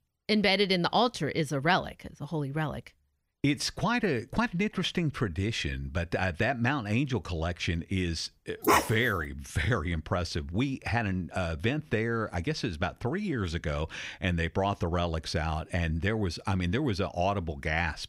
embedded in the altar is a relic, it's a holy relic. It's quite a quite an interesting tradition, but uh, that Mount Angel collection is very very impressive. We had an uh, event there, I guess it was about three years ago, and they brought the relics out, and there was, I mean, there was an audible